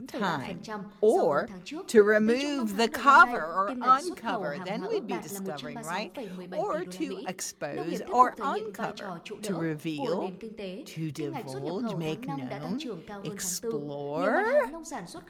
time. Or to remove the cover or uncover, then we'd be discovering, right? Or to expose or uncover, to reveal, to divulge, make known, explore,